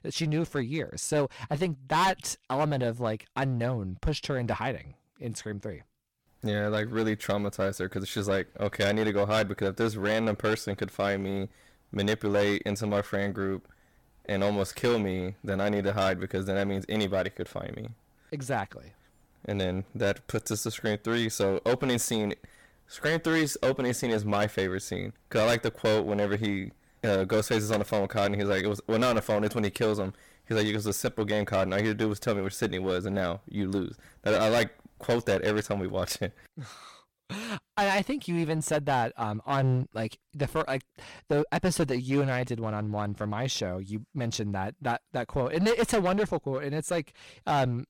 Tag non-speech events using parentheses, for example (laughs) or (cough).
that she knew for years. So I think that element of like unknown pushed her into hiding in Scream Three. Yeah, like really traumatized her because she's like, okay, I need to go hide because if this random person could find me, manipulate into my friend group and almost kill me then i need to hide because then that means anybody could find me exactly and then that puts us to screen three so opening scene screen three's opening scene is my favorite scene because i like the quote whenever he uh, ghost faces on the phone with cotton he's like it was well not on the phone it's when he kills him he's like it was a simple game cotton all you do was tell me where sydney was and now you lose That i like quote that every time we watch it (laughs) And I think you even said that um, on like the first, like the episode that you and I did one on one for my show. You mentioned that that that quote, and it's a wonderful quote, and it's like um,